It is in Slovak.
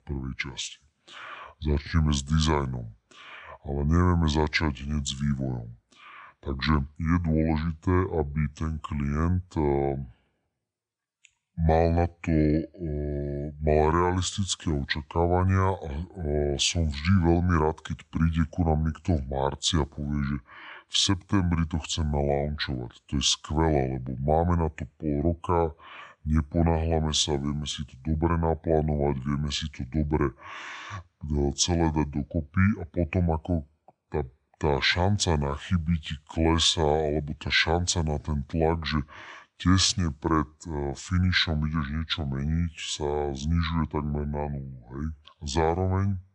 prvej časti. Začneme s dizajnom, ale nevieme začať hneď s vývojom. Takže je dôležité, aby ten klient... E, mal na to, uh, mal realistické očakávania a uh, som vždy veľmi rád, keď príde ku nám niekto v marci a povie, že v septembri to chceme launchovať. To je skvelé, lebo máme na to pol roka, neponáhlame sa, vieme si to dobre naplánovať, vieme si to dobre uh, celé dať dokopy a potom ako tá, tá šanca na chybiť klesa, alebo tá šanca na ten tlak, že tesne pred uh, finišom ideš niečo meniť, sa znižuje takmer na nul, hej. A Zároveň,